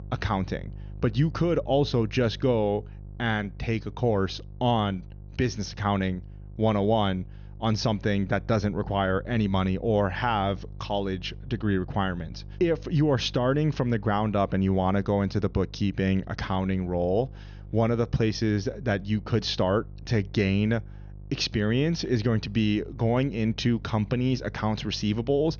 accounting but you could also just go and take a course on Business accounting 101 on something that doesn't require any money or have college degree requirements. If you are starting from the ground up and you want to go into the bookkeeping accounting role, one of the places that you could start to gain experience is going to be going into companies' accounts receivables